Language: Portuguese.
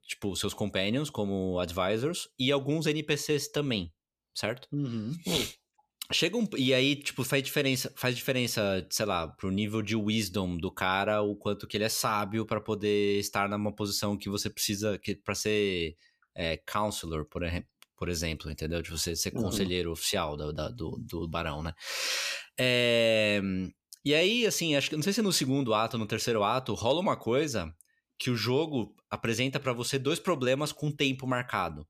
tipo seus companions como advisors e alguns npcs também certo uhum. chega um e aí tipo faz diferença faz diferença sei lá pro nível de wisdom do cara o quanto que ele é sábio para poder estar numa posição que você precisa que para ser é, counselor por exemplo por exemplo, entendeu? De você ser conselheiro uhum. oficial da, da, do, do Barão, né? É... E aí, assim, acho que não sei se no segundo ato, no terceiro ato, rola uma coisa que o jogo apresenta para você dois problemas com tempo marcado.